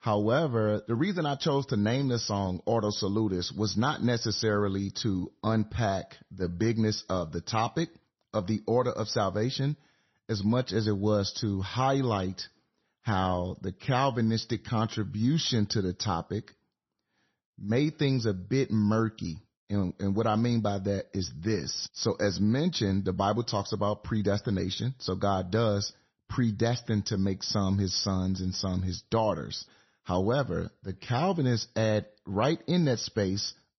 however, the reason I chose to name this song Ordo Salutis was not necessarily to unpack the bigness of the topic of the order of salvation as much as it was to highlight. How the Calvinistic contribution to the topic made things a bit murky. And, and what I mean by that is this. So, as mentioned, the Bible talks about predestination. So, God does predestine to make some his sons and some his daughters. However, the Calvinists add right in that space